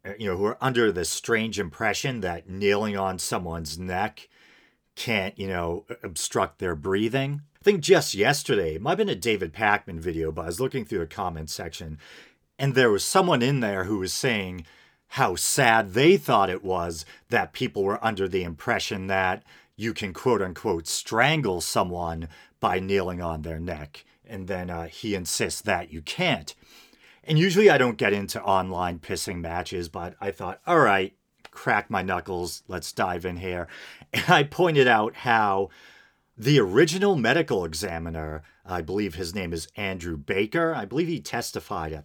you know, who are under this strange impression that nailing on someone's neck can't, you know, obstruct their breathing. I think just yesterday, it might have been a David Packman video, but I was looking through the comment section and there was someone in there who was saying, how sad they thought it was that people were under the impression that you can quote unquote strangle someone by kneeling on their neck. And then uh, he insists that you can't. And usually I don't get into online pissing matches, but I thought, all right, crack my knuckles, let's dive in here. And I pointed out how the original medical examiner, I believe his name is Andrew Baker, I believe he testified